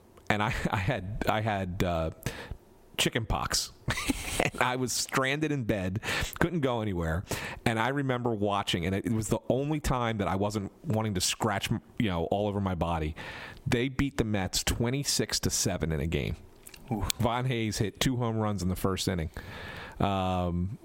and I, I had I had uh, chicken pox. and I was stranded in bed, couldn't go anywhere, and I remember watching. And it was the only time that I wasn't wanting to scratch, you know, all over my body. They beat the Mets twenty six to seven in a game. Oof. Von Hayes hit two home runs in the first inning um,